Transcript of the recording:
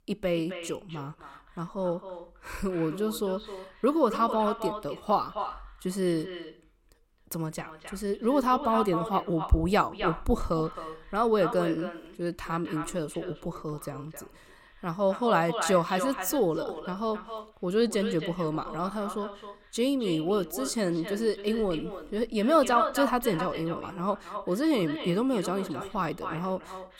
一杯酒吗？”然后我就说：“如果他要帮我点的话，就是怎么讲？就是如果他要帮我点的话，我不要，我不喝。”然后我也跟就是他明确的说：“我不喝这样子。”然后后来酒还是做了，然后我就是坚决不喝嘛。然后他就说。Jamie，我有之前就是英文，就是也没有教，就是他之前教我英文嘛。然后我之前也也都没有教你什么坏的。然后